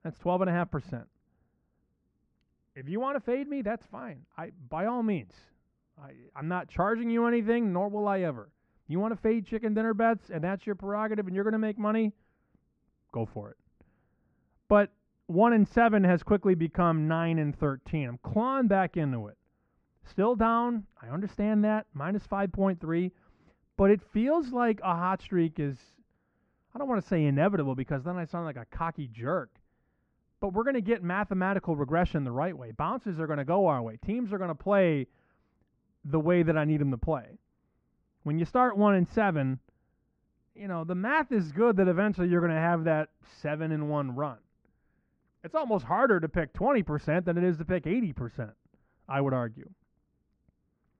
That's 12.5%. If you want to fade me, that's fine. I by all means. I, I'm not charging you anything, nor will I ever. You want to fade chicken dinner bets, and that's your prerogative, and you're going to make money, go for it. But One and seven has quickly become nine and 13. I'm clawing back into it. Still down. I understand that. Minus 5.3. But it feels like a hot streak is, I don't want to say inevitable because then I sound like a cocky jerk. But we're going to get mathematical regression the right way. Bounces are going to go our way. Teams are going to play the way that I need them to play. When you start one and seven, you know, the math is good that eventually you're going to have that seven and one run. It's almost harder to pick 20% than it is to pick 80%, I would argue.